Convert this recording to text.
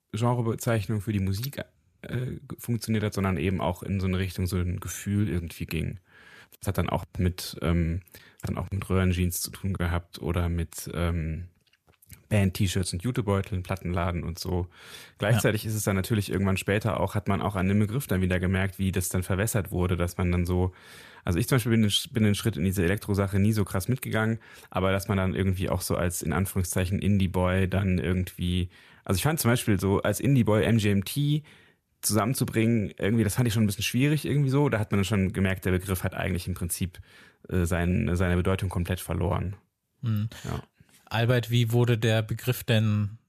Genrebezeichnung für die Musik äh, funktioniert hat, sondern eben auch in so eine Richtung, so ein Gefühl irgendwie ging. Das hat dann auch mit, ähm, hat dann auch mit Röhrenjeans zu tun gehabt oder mit, ähm, T-Shirts und Jutebeuteln, Plattenladen und so. Gleichzeitig ja. ist es dann natürlich irgendwann später auch, hat man auch an dem Begriff dann wieder gemerkt, wie das dann verwässert wurde, dass man dann so, also ich zum Beispiel bin den bin Schritt in diese Elektrosache nie so krass mitgegangen, aber dass man dann irgendwie auch so als in Anführungszeichen Indieboy dann irgendwie, also ich fand zum Beispiel so, als Indie Boy MGMT zusammenzubringen, irgendwie, das fand ich schon ein bisschen schwierig, irgendwie so. Da hat man dann schon gemerkt, der Begriff hat eigentlich im Prinzip äh, sein, seine Bedeutung komplett verloren. Mhm. Ja. Albert, wie wurde der Begriff denn